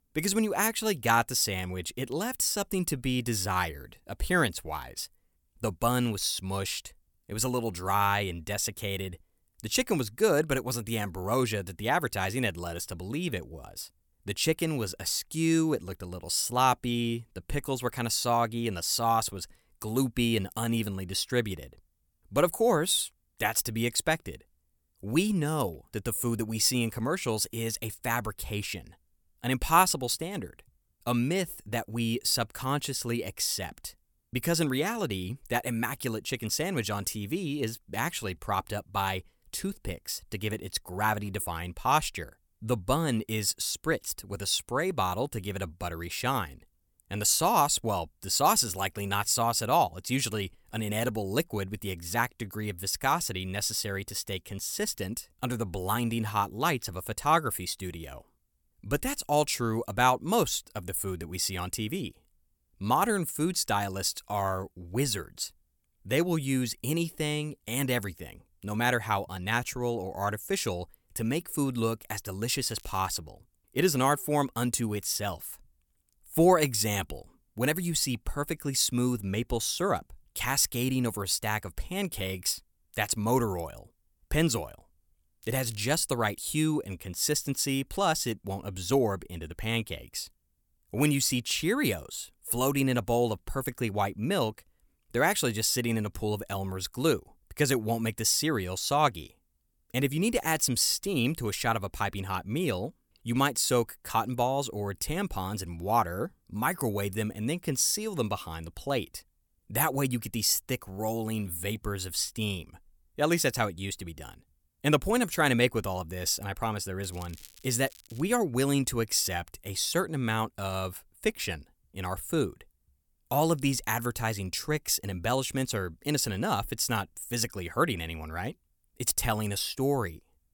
Because when you actually got the sandwich, it left something to be desired, appearance wise. The bun was smushed. It was a little dry and desiccated. The chicken was good, but it wasn't the ambrosia that the advertising had led us to believe it was. The chicken was askew, it looked a little sloppy, the pickles were kind of soggy, and the sauce was gloopy and unevenly distributed. But of course, that's to be expected. We know that the food that we see in commercials is a fabrication, an impossible standard, a myth that we subconsciously accept. Because in reality, that immaculate chicken sandwich on TV is actually propped up by toothpicks to give it its gravity-defying posture. The bun is spritzed with a spray bottle to give it a buttery shine. And the sauce, well, the sauce is likely not sauce at all. It's usually an inedible liquid with the exact degree of viscosity necessary to stay consistent under the blinding hot lights of a photography studio. But that's all true about most of the food that we see on TV. Modern food stylists are wizards. They will use anything and everything, no matter how unnatural or artificial, to make food look as delicious as possible. It is an art form unto itself for example whenever you see perfectly smooth maple syrup cascading over a stack of pancakes that's motor oil penzoil it has just the right hue and consistency plus it won't absorb into the pancakes when you see cheerios floating in a bowl of perfectly white milk they're actually just sitting in a pool of elmer's glue because it won't make the cereal soggy and if you need to add some steam to a shot of a piping hot meal you might soak cotton balls or tampons in water, microwave them, and then conceal them behind the plate. That way, you get these thick, rolling vapors of steam. Yeah, at least that's how it used to be done. And the point I'm trying to make with all of this, and I promise there is one, is that we are willing to accept a certain amount of fiction in our food. All of these advertising tricks and embellishments are innocent enough, it's not physically hurting anyone, right? It's telling a story.